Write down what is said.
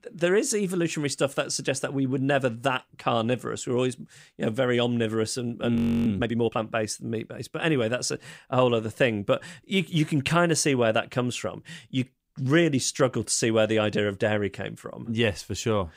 there is evolutionary stuff that suggests that we were never that carnivorous we we're always you know very omnivorous and, and mm. maybe more plant based than meat based but anyway that's a, a whole other thing but you you can kind of see where that comes from you really struggle to see where the idea of dairy came from yes for sure